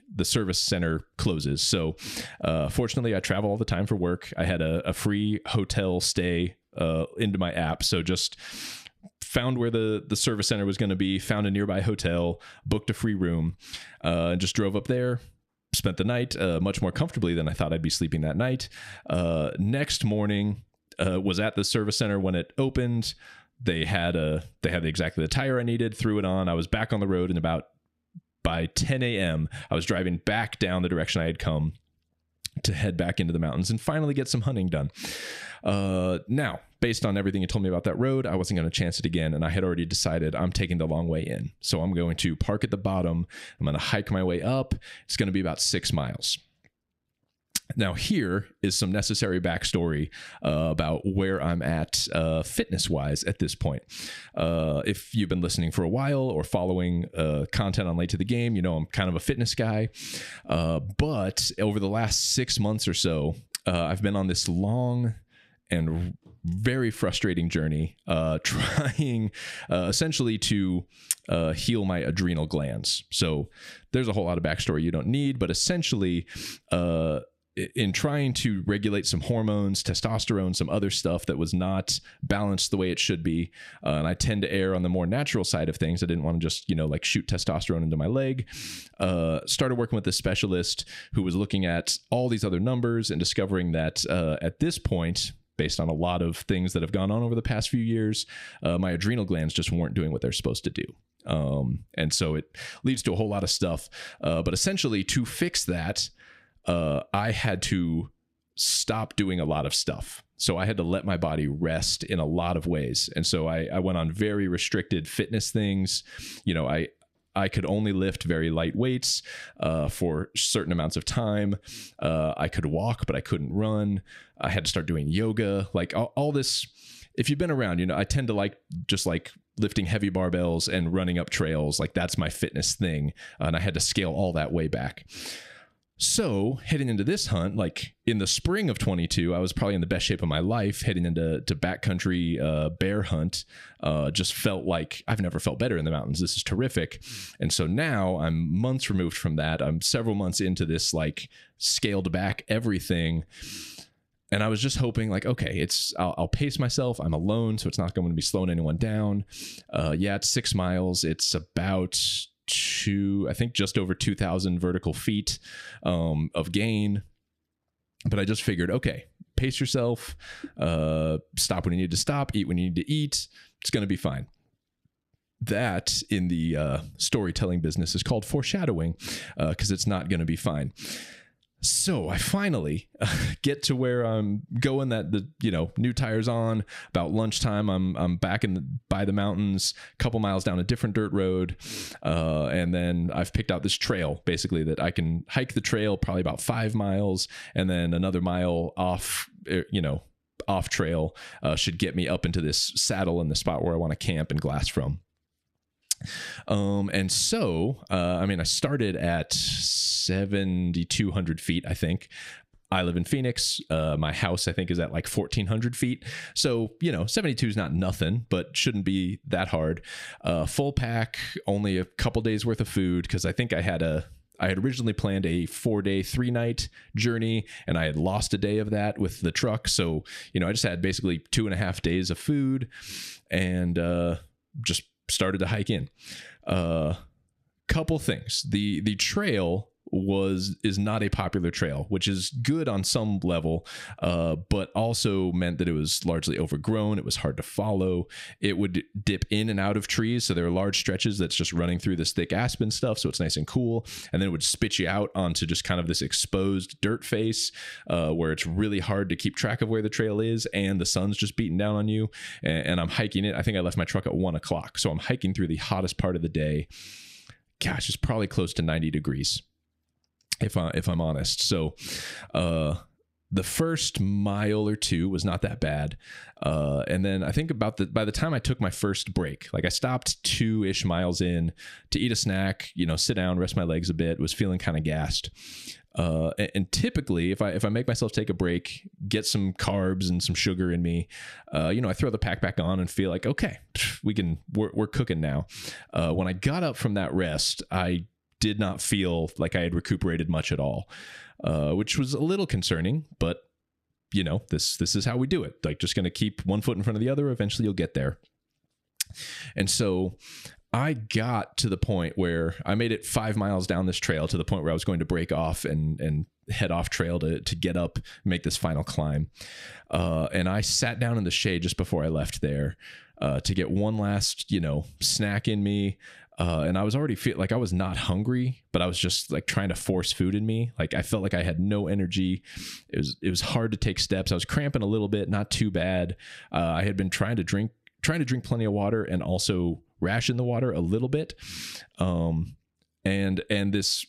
the service center closes. So uh fortunately I travel all the time for work. I had a a free hotel stay uh into my app. So just found where the, the service center was gonna be, found a nearby hotel, booked a free room, uh, and just drove up there, spent the night uh much more comfortably than I thought I'd be sleeping that night. Uh next morning. Uh, was at the service center when it opened. They had a they had exactly the tire I needed. Threw it on. I was back on the road and about by 10 a.m. I was driving back down the direction I had come to head back into the mountains and finally get some hunting done. Uh, now, based on everything you told me about that road, I wasn't going to chance it again, and I had already decided I'm taking the long way in. So I'm going to park at the bottom. I'm going to hike my way up. It's going to be about six miles. Now, here is some necessary backstory uh, about where I'm at uh, fitness wise at this point. Uh, if you've been listening for a while or following uh, content on Late to the Game, you know I'm kind of a fitness guy. Uh, but over the last six months or so, uh, I've been on this long and very frustrating journey uh, trying uh, essentially to uh, heal my adrenal glands. So there's a whole lot of backstory you don't need, but essentially, uh, in trying to regulate some hormones, testosterone, some other stuff that was not balanced the way it should be. Uh, and I tend to err on the more natural side of things. I didn't want to just, you know, like shoot testosterone into my leg. Uh, started working with a specialist who was looking at all these other numbers and discovering that uh, at this point, based on a lot of things that have gone on over the past few years, uh, my adrenal glands just weren't doing what they're supposed to do. Um, and so it leads to a whole lot of stuff. Uh, but essentially to fix that, uh, i had to stop doing a lot of stuff so i had to let my body rest in a lot of ways and so i, I went on very restricted fitness things you know i i could only lift very light weights uh, for certain amounts of time uh, i could walk but i couldn't run i had to start doing yoga like all, all this if you've been around you know i tend to like just like lifting heavy barbells and running up trails like that's my fitness thing and i had to scale all that way back so heading into this hunt, like in the spring of 22, I was probably in the best shape of my life. Heading into to backcountry uh, bear hunt, uh, just felt like I've never felt better in the mountains. This is terrific, mm. and so now I'm months removed from that. I'm several months into this, like scaled back everything, and I was just hoping, like, okay, it's I'll, I'll pace myself. I'm alone, so it's not going to be slowing anyone down. Uh, yeah, it's six miles. It's about two, I think, just over two thousand vertical feet um of gain but i just figured okay pace yourself uh stop when you need to stop eat when you need to eat it's gonna be fine that in the uh storytelling business is called foreshadowing because uh, it's not gonna be fine so I finally get to where I'm going. That the you know new tires on about lunchtime. I'm I'm back in the, by the mountains, a couple miles down a different dirt road, uh, and then I've picked out this trail basically that I can hike the trail, probably about five miles, and then another mile off, you know, off trail uh, should get me up into this saddle in the spot where I want to camp and glass from. Um and so uh, I mean I started at 7,200 feet I think I live in Phoenix uh my house I think is at like 1,400 feet so you know 72 is not nothing but shouldn't be that hard uh full pack only a couple days worth of food because I think I had a I had originally planned a four day three night journey and I had lost a day of that with the truck so you know I just had basically two and a half days of food and uh, just started to hike in uh couple things the the trail was is not a popular trail which is good on some level uh, but also meant that it was largely overgrown it was hard to follow it would dip in and out of trees so there are large stretches that's just running through this thick aspen stuff so it's nice and cool and then it would spit you out onto just kind of this exposed dirt face uh, where it's really hard to keep track of where the trail is and the sun's just beating down on you and, and i'm hiking it i think i left my truck at 1 o'clock so i'm hiking through the hottest part of the day gosh it's probably close to 90 degrees if I if I'm honest, so uh, the first mile or two was not that bad, uh, and then I think about the by the time I took my first break, like I stopped two ish miles in to eat a snack, you know, sit down, rest my legs a bit, was feeling kind of gassed. Uh, and typically, if I if I make myself take a break, get some carbs and some sugar in me, uh, you know, I throw the pack back on and feel like okay, we can we're, we're cooking now. Uh, when I got up from that rest, I. Did not feel like I had recuperated much at all, uh, which was a little concerning. But you know, this this is how we do it. Like, just gonna keep one foot in front of the other. Eventually, you'll get there. And so, I got to the point where I made it five miles down this trail to the point where I was going to break off and, and head off trail to to get up, make this final climb. Uh, and I sat down in the shade just before I left there uh, to get one last you know snack in me. Uh, and I was already feeling like I was not hungry, but I was just like trying to force food in me. Like I felt like I had no energy. It was it was hard to take steps. I was cramping a little bit, not too bad. Uh, I had been trying to drink, trying to drink plenty of water, and also ration the water a little bit. Um, And and this